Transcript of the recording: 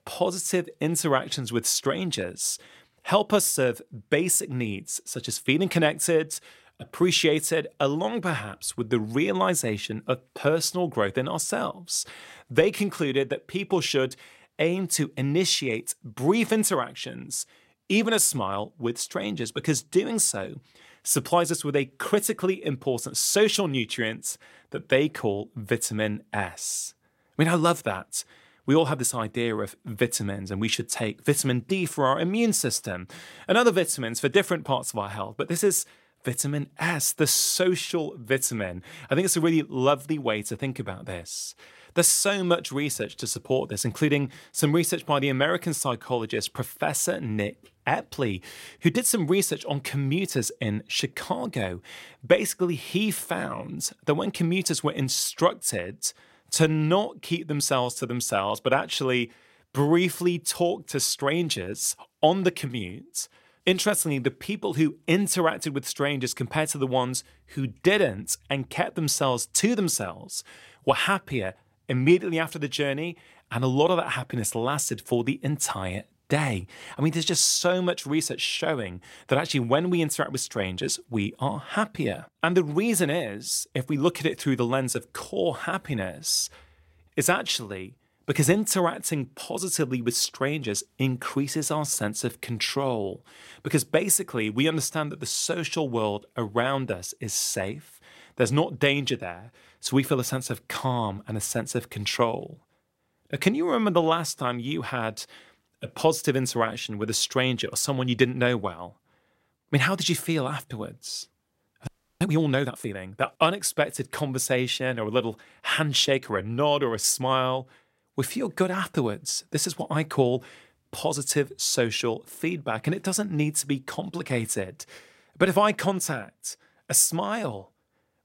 positive interactions with strangers help us serve basic needs such as feeling connected, appreciated, along perhaps with the realization of personal growth in ourselves. They concluded that people should aim to initiate brief interactions. Even a smile with strangers, because doing so supplies us with a critically important social nutrient that they call vitamin S. I mean, I love that. We all have this idea of vitamins, and we should take vitamin D for our immune system and other vitamins for different parts of our health, but this is. Vitamin S, the social vitamin. I think it's a really lovely way to think about this. There's so much research to support this, including some research by the American psychologist, Professor Nick Epley, who did some research on commuters in Chicago. Basically, he found that when commuters were instructed to not keep themselves to themselves, but actually briefly talk to strangers on the commute, Interestingly, the people who interacted with strangers compared to the ones who didn't and kept themselves to themselves were happier immediately after the journey. And a lot of that happiness lasted for the entire day. I mean, there's just so much research showing that actually, when we interact with strangers, we are happier. And the reason is, if we look at it through the lens of core happiness, is actually. Because interacting positively with strangers increases our sense of control. Because basically, we understand that the social world around us is safe. There's not danger there. So we feel a sense of calm and a sense of control. Now, can you remember the last time you had a positive interaction with a stranger or someone you didn't know well? I mean, how did you feel afterwards? I think we all know that feeling that unexpected conversation or a little handshake or a nod or a smile. We feel good afterwards. This is what I call positive social feedback. And it doesn't need to be complicated. But if I contact a smile,